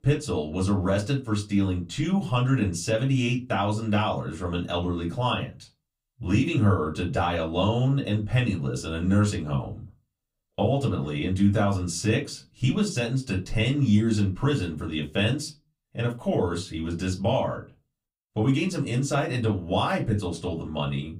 Pitzel was arrested for stealing $278,000 from an elderly client, leaving her to die alone and penniless in a nursing home. Ultimately, in 2006, he was sentenced to 10 years in prison for the offense, and of course, he was disbarred. But we gain some insight into why Pitzel stole the money